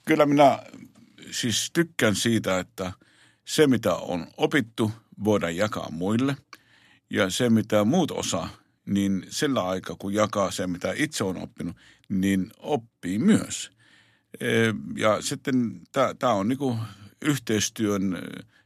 Kyllä minä siis tykkään siitä, että se mitä on opittu, voidaan jakaa muille. Ja se, mitä muut osaa, niin sillä aika kun jakaa se, mitä itse on oppinut, niin oppii myös. Ja sitten tämä on niin yhteistyön